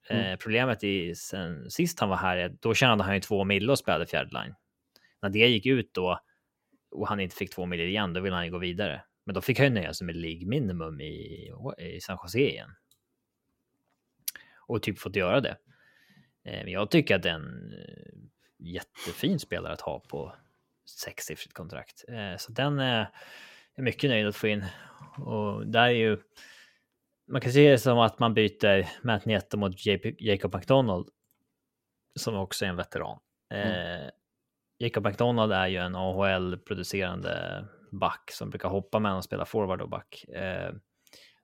mm. Problemet är sen sist han var här, är att då tjänade han ju två mil och spelade fjärdeline. När det gick ut då och han inte fick två mil igen, då vill han ju gå vidare. Men då fick han ju nöja sig med ligg minimum i, i San Jose igen. Och typ fått göra det. Eh, men jag tycker att en jättefin spelare att ha på sexsiffrigt kontrakt så den är mycket nöjd att få in och där är ju. Man kan se det som att man byter mätning 1 mot Jacob McDonald. Som också är en veteran. Mm. Eh, Jacob McDonald är ju en AHL producerande back som brukar hoppa med och spela forward och back